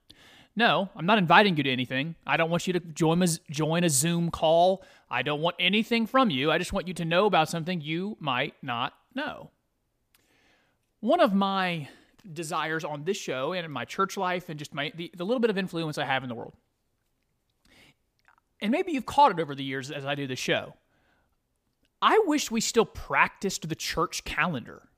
No, I'm not inviting you to anything. I don't want you to join join a Zoom call. I don't want anything from you. I just want you to know about something you might not know. One of my desires on this show and in my church life and just my, the, the little bit of influence I have in the world, and maybe you've caught it over the years as I do this show. I wish we still practiced the church calendar.